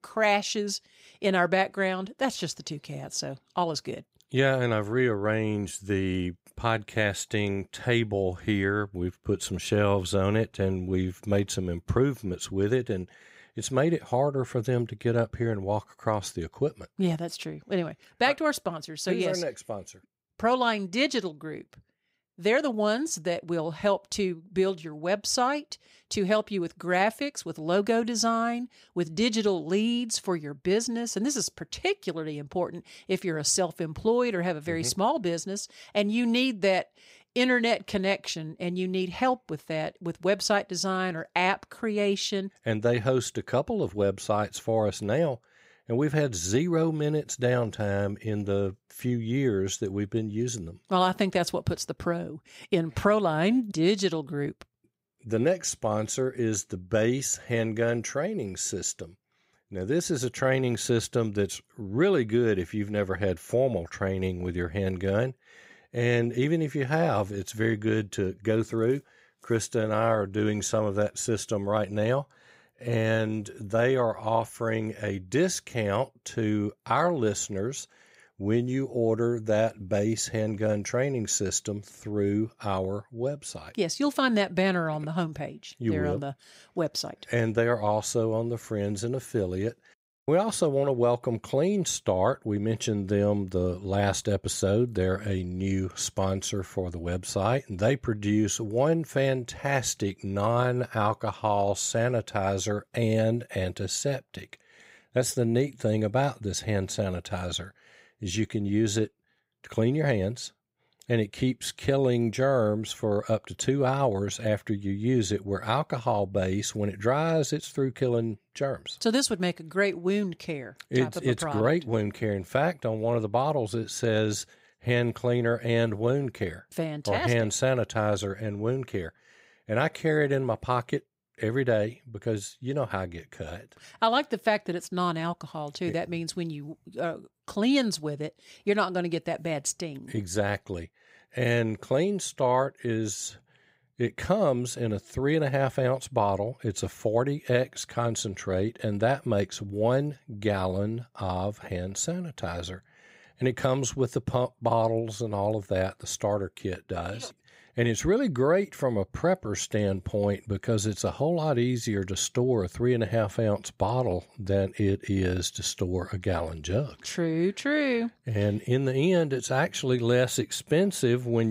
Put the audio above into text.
crashes in our background, that's just the two cats. So all is good. Yeah, and I've rearranged the podcasting table here. We've put some shelves on it, and we've made some improvements with it, and it's made it harder for them to get up here and walk across the equipment. Yeah, that's true. Anyway, back to our sponsors. So, Who's yes, our next sponsor, Proline Digital Group. They're the ones that will help to build your website, to help you with graphics, with logo design, with digital leads for your business. And this is particularly important if you're a self employed or have a very mm-hmm. small business and you need that internet connection and you need help with that with website design or app creation. And they host a couple of websites for us now. And we've had zero minutes downtime in the few years that we've been using them. Well, I think that's what puts the pro in Proline Digital Group. The next sponsor is the Base Handgun Training System. Now, this is a training system that's really good if you've never had formal training with your handgun. And even if you have, it's very good to go through. Krista and I are doing some of that system right now and they are offering a discount to our listeners when you order that base handgun training system through our website yes you'll find that banner on the homepage you there will. on the website and they're also on the friends and affiliate we also want to welcome Clean Start. We mentioned them the last episode. They're a new sponsor for the website. And they produce one fantastic non-alcohol sanitizer and antiseptic. That's the neat thing about this hand sanitizer is you can use it to clean your hands and it keeps killing germs for up to two hours after you use it. We're alcohol based, when it dries, it's through killing germs. So, this would make a great wound care. Type it's of a it's product. great wound care. In fact, on one of the bottles, it says hand cleaner and wound care. Fantastic. Or hand sanitizer and wound care. And I carry it in my pocket. Every day, because you know how I get cut. I like the fact that it's non alcohol, too. Yeah. That means when you uh, cleanse with it, you're not going to get that bad sting. Exactly. And Clean Start is, it comes in a three and a half ounce bottle. It's a 40X concentrate, and that makes one gallon of hand sanitizer. And it comes with the pump bottles and all of that. The starter kit does. Yeah. And it's really great from a prepper standpoint because it's a whole lot easier to store a three and a half ounce bottle than it is to store a gallon jug. True, true. And in the end, it's actually less expensive when